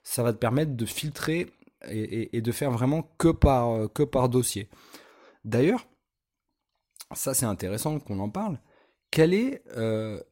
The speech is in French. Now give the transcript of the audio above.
ça va te permettre de filtrer. Et, et, et de faire vraiment que par, que par dossier d'ailleurs ça c'est intéressant qu'on en parle quel est euh,